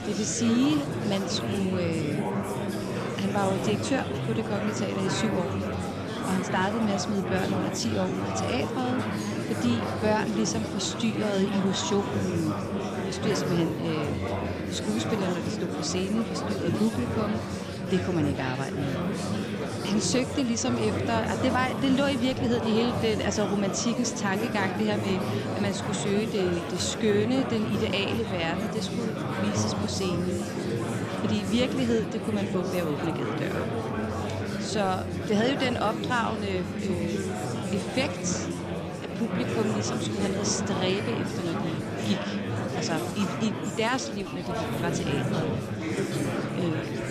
Det vil sige, at øh, han var jo direktør på det kongelige teater i syv år. Og han startede med at smide børn under 10 år ud af teatret, fordi børn ligesom forstyrrede illusionen, forstyrrede simpelthen øh, øh, skuespillerne, når de stod på scenen, forstyrrede publikum. Det kunne man ikke arbejde med. Han søgte ligesom efter, at det, var, det lå i virkeligheden i hele den, altså romantikkens tankegang, det her med, at man skulle søge det, det skønne, den ideale verden, det skulle vises på scenen. Fordi i virkelighed, det kunne man få ved at åbne gadedøren. Så det havde jo den opdragende øh, effekt, at publikum ligesom skulle have noget at stræbe efter, når de gik, altså i, i, i deres liv, når de gik fra teatret. Øh,